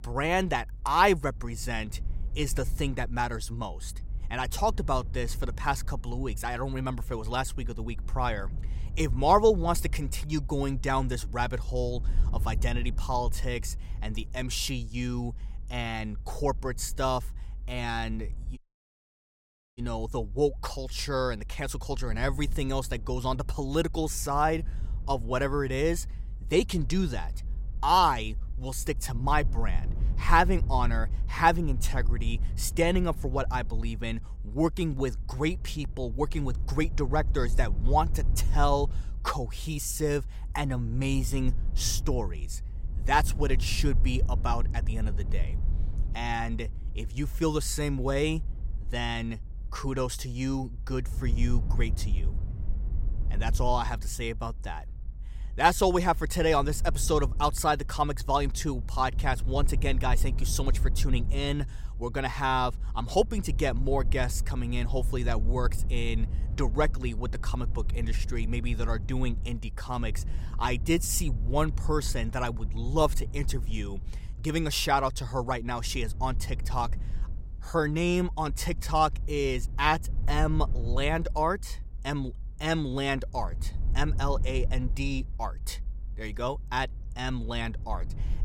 brand that I represent is the thing that matters most and i talked about this for the past couple of weeks i don't remember if it was last week or the week prior if marvel wants to continue going down this rabbit hole of identity politics and the mcu and corporate stuff and you know the woke culture and the cancel culture and everything else that goes on the political side of whatever it is they can do that I will stick to my brand. Having honor, having integrity, standing up for what I believe in, working with great people, working with great directors that want to tell cohesive and amazing stories. That's what it should be about at the end of the day. And if you feel the same way, then kudos to you, good for you, great to you. And that's all I have to say about that. That's all we have for today on this episode of Outside the Comics Volume Two podcast. Once again, guys, thank you so much for tuning in. We're gonna have. I'm hoping to get more guests coming in. Hopefully, that works in directly with the comic book industry. Maybe that are doing indie comics. I did see one person that I would love to interview. Giving a shout out to her right now. She is on TikTok. Her name on TikTok is at mlandart. M mlandart m-l-a-n-d art there you go at m-l-a-n-d art